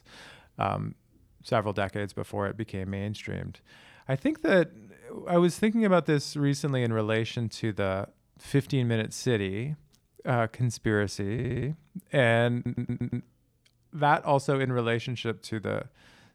um, several decades before it became mainstreamed. I think that. I was thinking about this recently in relation to the Fifteen Minute City uh, conspiracy, and that also in relationship to the